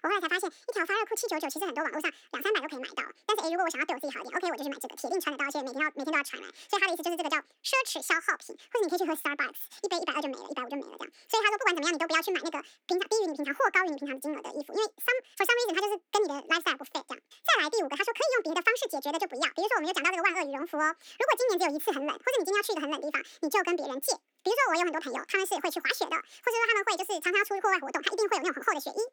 我后来才发现，一条发热裤七九九，799, 其实很多网络上两三百都可以买到。但是诶，如果我想要对我自己好一点，OK，我就去买这个，铁定穿得到，而且每天要每天都要穿来。所以他的意思就是这个叫。奢侈消耗品，或者你可以去喝 Starbucks，一杯一百二就没了一百五就没了这样。所以他说，不管怎么样，你都不要去买那个平常低于你平常或高于你平常的金额的衣服，因为 some for some reason 它就是跟你的 lifestyle 不 fit 这样。再来第五个，他说可以用别的方式解决的就不要，比如说我们就讲到这个万恶羽绒服哦，如果今年只有一次很冷，或者你今天要去一个很冷的地方，你就跟别人借。比如说，我有很多朋友，他们是会去滑雪的，或者说他们会就是常常要出户外活动，他一定会有那种很厚的雪衣